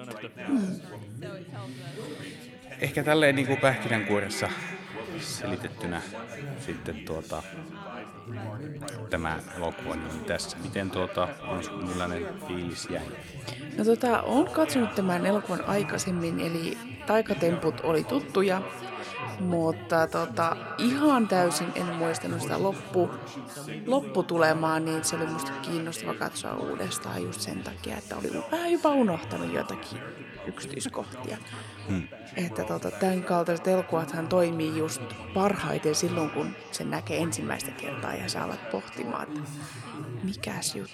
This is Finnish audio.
Mm. Ehkä tälleen niin pähkinänkuoressa selitettynä sitten tuota, tämä elokuvan juoni tässä. Miten tuota, Ansku, millainen fiilis jäi? No tota, olen katsonut tämän elokuvan aikaisemmin, eli taikatemput oli tuttuja, mutta tota, ihan täysin en muistanut sitä loppu. Loppu lopputulemaan, niin se oli musta kiinnostava katsoa uudestaan just sen takia, että oli vähän jopa unohtanut jotakin yksityiskohtia. Hmm. Että toto, tämän kaltaiset elokuvathan toimii just parhaiten silloin, kun se näkee ensimmäistä kertaa ja sä alat pohtimaan, että mikäs